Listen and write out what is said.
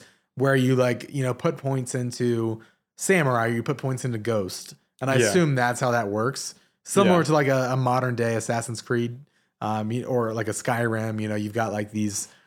where you like you know put points into samurai you put points into ghost and i yeah. assume that's how that works similar yeah. to like a, a modern day assassin's creed um, or like a skyrim you know you've got like these